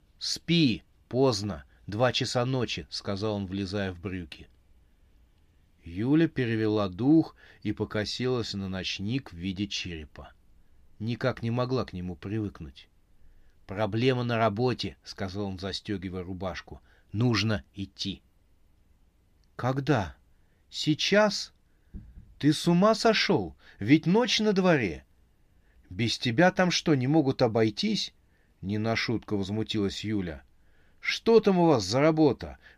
Спи, поздно, два часа ночи, — сказал он, влезая в брюки. — Юля перевела дух и покосилась на ночник в виде черепа. Никак не могла к нему привыкнуть. — Проблема на работе, — сказал он, застегивая рубашку. — Нужно идти. — Когда? — Сейчас? — Ты с ума сошел? Ведь ночь на дворе. — Без тебя там что, не могут обойтись? — не на шутку возмутилась Юля. — что там у вас за работа?